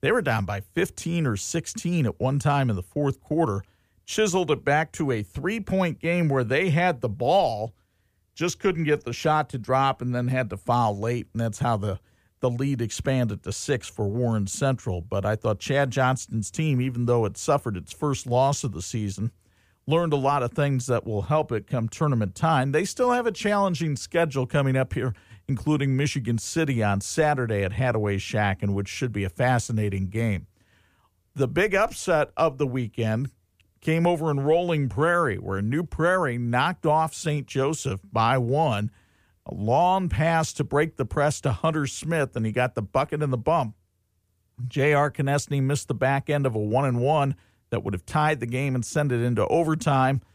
they were down by 15 or 16 at one time in the fourth quarter chiseled it back to a three point game where they had the ball just couldn't get the shot to drop and then had to foul late, and that's how the, the lead expanded to six for Warren Central. But I thought Chad Johnston's team, even though it suffered its first loss of the season, learned a lot of things that will help it come tournament time. They still have a challenging schedule coming up here, including Michigan City on Saturday at Hathaway Shack, and which should be a fascinating game. The big upset of the weekend. Came over in Rolling Prairie, where New Prairie knocked off St. Joseph by one. A long pass to break the press to Hunter Smith, and he got the bucket in the bump. J.R. Kinesny missed the back end of a one and one that would have tied the game and sent it into overtime.